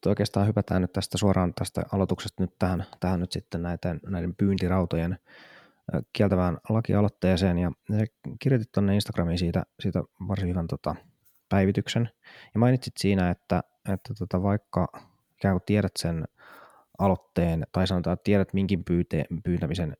oikeastaan hypätään nyt tästä suoraan tästä aloituksesta nyt tähän, tähän nyt sitten näiden, näiden pyyntirautojen kieltävään lakialoitteeseen. Ja se kirjoitit tuonne Instagramiin siitä, siitä varsin hyvän tota päivityksen. Ja mainitsit siinä, että, että tota vaikka tiedät sen aloitteen tai sanotaan tiedät minkin pyyntämisen